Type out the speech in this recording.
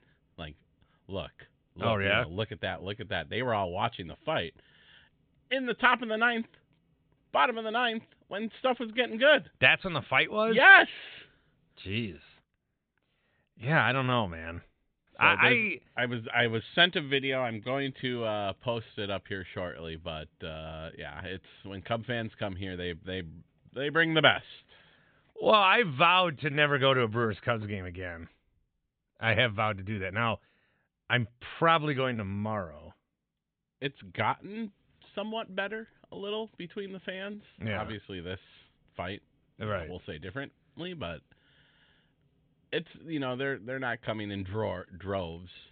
Look, look, oh yeah, you know, look at that. look at that. They were all watching the fight in the top of the ninth, bottom of the ninth when stuff was getting good. that's when the fight was. Yes, jeez. yeah, I don't know, man. So I, I I was I was sent a video. I'm going to uh, post it up here shortly, but uh yeah, it's when cub fans come here they they they bring the best. Well, I vowed to never go to a Brewers Cubs game again. I have vowed to do that now. I'm probably going tomorrow. It's gotten somewhat better a little between the fans. Yeah. Obviously this fight right. uh, we'll say differently, but it's you know they're they're not coming in drawer, droves